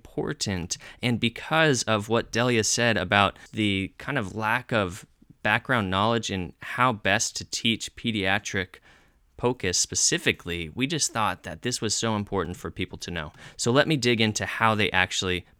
and because of what delia said about the kind of lack of background knowledge in how best to teach pediatric Focus specifically, we just thought that this was so important for people to know. So let me dig into how they actually